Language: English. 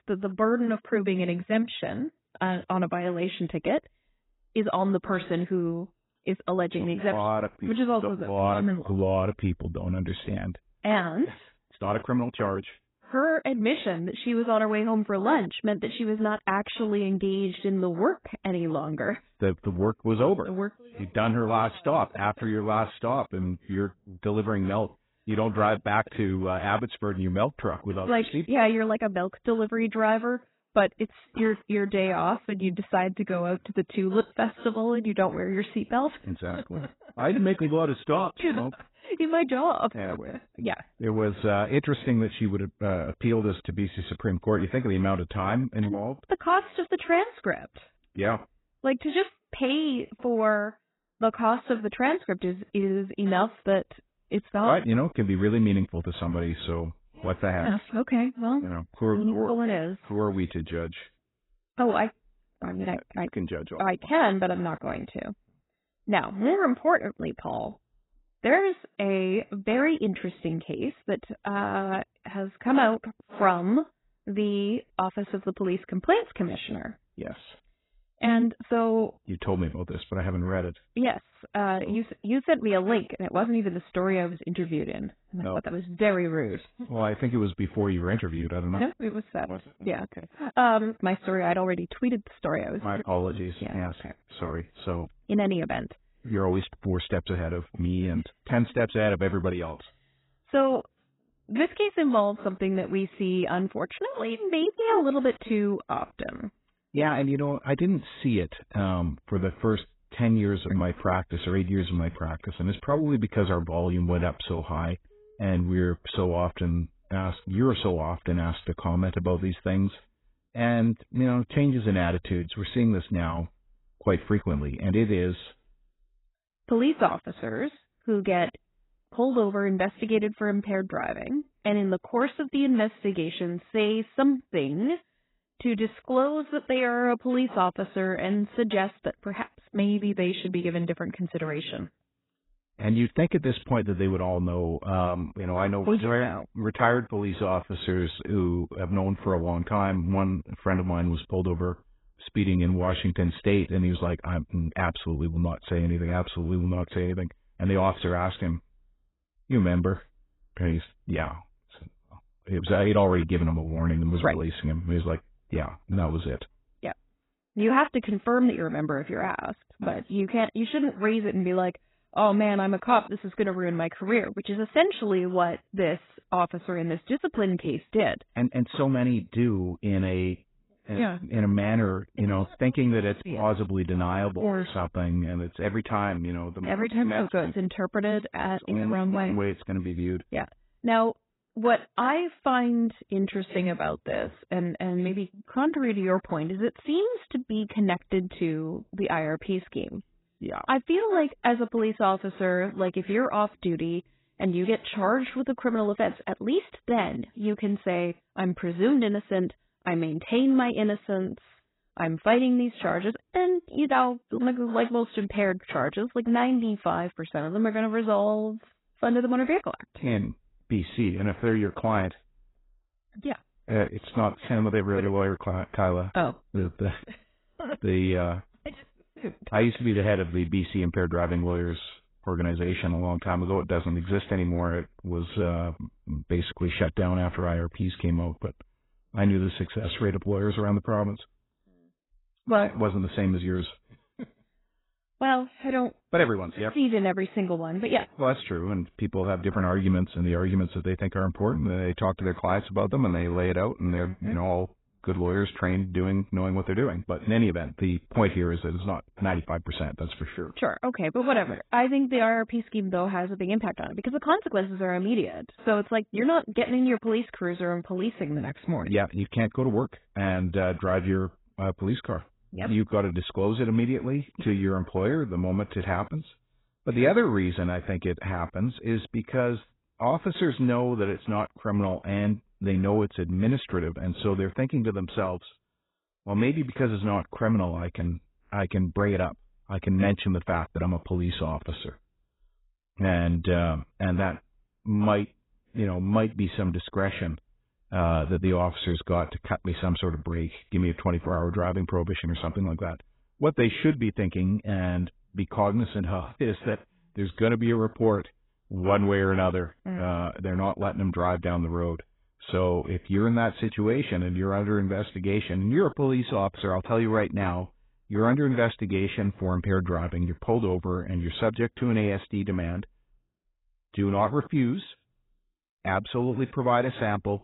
that the burden of proving an exemption uh, on a violation ticket is on the person who. Is alleging a lot the exemption. Of people, which is also the lot of, law A lot of people don't understand. And it's not a criminal charge. Her admission that she was on her way home for lunch meant that she was not actually engaged in the work any longer. The the work was over. You've done her last stop after your last stop and you're delivering milk. You don't drive back to uh, Abbotsford in your milk truck without like, your Yeah, you're like a milk delivery driver but it's your your day off and you decide to go out to the tulip festival and you don't wear your seatbelt exactly i would make a lot of stops you know in my job anyway, yeah it was uh, interesting that she would uh, appeal this to bc supreme court you think of the amount of time involved. And the cost of the transcript yeah like to just pay for the cost of the transcript is is enough that it's not. but you know it can be really meaningful to somebody so what the heck? Enough. okay well you know who are, or, it is. who are we to judge oh i i mean i, I can judge all i well. can but i'm not going to now more importantly paul there's a very interesting case that uh, has come out from the office of the police complaints commissioner yes and mm-hmm. so you told me about this but i haven't read it yes uh so. you, you sent me a link and it wasn't even the story i was interviewed in and I nope. thought that was very rude. well, I think it was before you were interviewed. I don't know. No, nope, it was. set. Yeah. Okay. Um, my story. I'd already tweeted the story. I was. My apologies. Yeah, yes. Par- Sorry. So. In any event. You're always four steps ahead of me and ten steps ahead of everybody else. So, this case involves something that we see, unfortunately, maybe a little bit too often. Yeah, and you know, I didn't see it, um, for the first ten years of my practice or eight years of my practice, and it's probably because our volume went up so high. And we're so often asked, you're so often asked to comment about these things and, you know, changes in attitudes. We're seeing this now quite frequently. And it is police officers who get pulled over, investigated for impaired driving, and in the course of the investigation say something to disclose that they are a police officer and suggest that perhaps maybe they should be given different consideration. And you'd think at this point that they would all know. Um, you know, I know retired, you know retired police officers who have known for a long time. One friend of mine was pulled over speeding in Washington State, and he was like, "I absolutely will not say anything. Absolutely will not say anything." And the officer asked him, "You remember?" And he's, "Yeah." he so it was. I had already given him a warning and was right. releasing him. He was like, "Yeah." And that was it. Yeah, you have to confirm that you remember if you are asked, but yes. you can't. You shouldn't raise it and be like. Oh man, I'm a cop. This is going to ruin my career. Which is essentially what this officer in this discipline case did, and and so many do in a in, yeah. a, in a manner you it's know thinking that obvious. it's plausibly deniable or, or something. And it's every time you know the every the time imagine, it's it, interpreted at, it's in the wrong only, way. way. It's going to be viewed. Yeah. Now, what I find interesting about this, and and maybe contrary to your point, is it seems to be connected to the IRP scheme. Yeah. I feel like as a police officer, like if you're off duty and you get charged with a criminal offense, at least then you can say I'm presumed innocent. I maintain my innocence. I'm fighting these charges, and you know, like, like most impaired charges, like ninety five percent of them are going to resolve under the Motor Vehicle Act in BC. And if they're your client, yeah, uh, it's not the same with a really lawyer, client, Kyla. Oh, the. the, the uh. I just- I used to be the head of the BC Impaired Driving Lawyers Organization a long time ago. It doesn't exist anymore. It was uh, basically shut down after IRPs came out, but I knew the success rate of lawyers around the province. Well. It wasn't the same as yours. well, I don't. But everyone's. Yeah. Succeed in every single one, but yes. Well, that's true. And people have different arguments and the arguments that they think are important. They talk to their clients about them and they lay it out and they're, mm-hmm. you know, all good lawyers trained doing, knowing what they're doing. But in any event, the point here is that it's not 95%. That's for sure. Sure. Okay. But whatever. I think the RRP scheme though, has a big impact on it because the consequences are immediate. So it's like, you're not getting in your police cruiser and policing the next morning. Yeah. You can't go to work and uh, drive your uh, police car. Yep. You've got to disclose it immediately to okay. your employer the moment it happens. But the other reason I think it happens is because officers know that it's not criminal and they know it's administrative, and so they're thinking to themselves, "Well, maybe because it's not criminal, I can I can bring it up. I can mention the fact that I'm a police officer, and uh, and that might, you know, might be some discretion uh, that the officer's got to cut me some sort of break, give me a 24-hour driving prohibition or something like that." What they should be thinking and be cognizant of is that there's going to be a report one way or another. Mm. Uh, they're not letting them drive down the road. So, if you're in that situation and you're under investigation and you're a police officer, I'll tell you right now you're under investigation for impaired driving, you're pulled over and you're subject to an a s d demand. Do not refuse absolutely provide a sample,